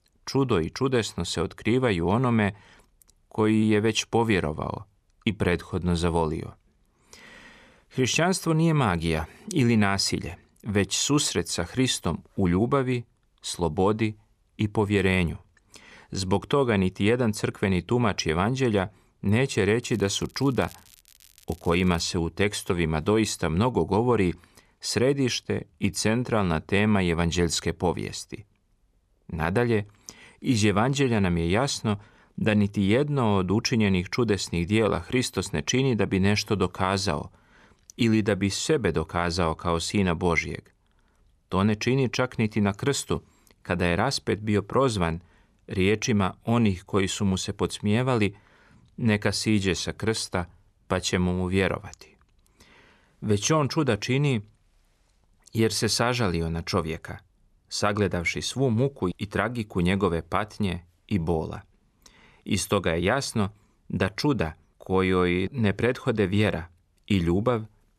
Čudo i čudesno se otkrivaju onome koji je već povjerovao i prethodno zavolio. Hrišćanstvo nije magija ili nasilje, već susret sa Hristom u ljubavi, slobodi i povjerenju. Zbog toga niti jedan crkveni tumač evanđelja neće reći da su čuda o kojima se u tekstovima doista mnogo govori središte i centralna tema evanđelske povijesti. Nadalje iz Evanđelja nam je jasno da niti jedno od učinjenih čudesnih dijela Hristos ne čini da bi nešto dokazao ili da bi sebe dokazao kao Sina Božijeg. To ne čini čak niti na krstu, kada je raspet bio prozvan riječima onih koji su mu se podsmijevali neka siđe sa krsta pa će mu, mu vjerovati. Već on čuda čini jer se sažalio na čovjeka sagledavši svu muku i tragiku njegove patnje i bola. Iz toga je jasno da čuda kojoj ne prethode vjera i ljubav